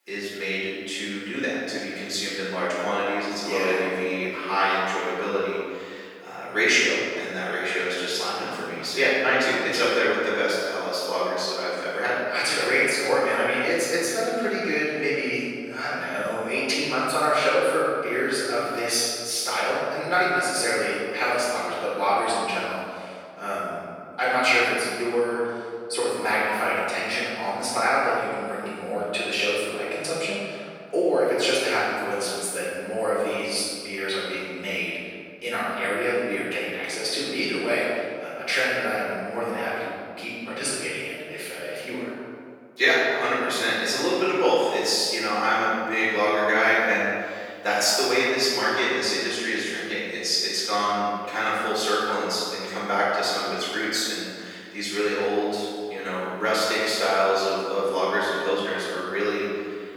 is made to do that, to be consumed in large quantities. It's a low yeah. ABV, high enjoyability uh, ratio. And that ratio is just slapping for me. So, yeah, 9 2. It's up there with the best Hellas lagers I've ever had. That's so. a great score, man. I mean, it's it's been a pretty good maybe, I don't know, 18 months on our show for beers of this style. And not even necessarily mm-hmm. Hellas lagers, but lagers in general. Um, I'm not sure if it's your. Sort of magnified attention on the style that you've been bringing more to the show for my consumption, or if it's just a happy coincidence that more of these beers are being made in our area that we are getting access to. But either way, um, a trend that I am more than happy to keep participating in. If uh, if you are, yeah, hundred percent. It's a little bit of both. It's you know I'm a big logger guy, and that's the way this market and this industry is trending. It's it's gone kind of full circle and, and come back to some of its roots and these really old you know, rustic styles of, of loggers and pilsners are really